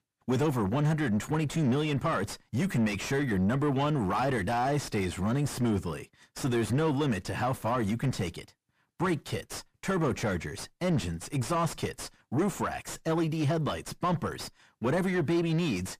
With over 122 million parts, you can make sure your number one ride or die stays running smoothly, so there's no limit to how far you can take it. Brake kits. Turbochargers, engines, exhaust kits, roof racks, LED headlights, bumpers, whatever your baby needs,